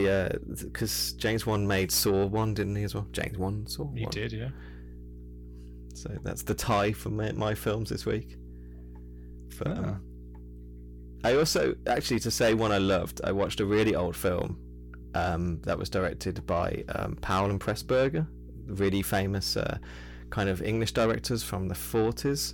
uh, James 1 made Saw 1, didn't he, as well? James Wan saw 1 saw 1. He did, yeah. So that's the tie for my, my films this week. But, um, yeah. I also actually to say one I loved. I watched a really old film um, that was directed by um, Powell and Pressburger, really famous uh, kind of English directors from the forties,